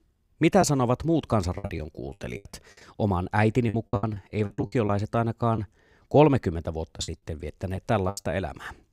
Mitä sanovat muut kansanradion kuuntelijat? Oman äitini mukaan eivät lukiolaiset ainakaan 30 vuotta sitten viettäneet tällaista elämää.